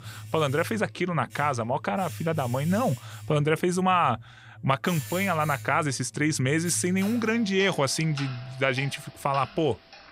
Paulo André fez aquilo na casa, maior cara filha da mãe. Não. O Paulo André fez uma uma campanha lá na casa esses três meses sem nenhum grande erro assim de da gente falar pô o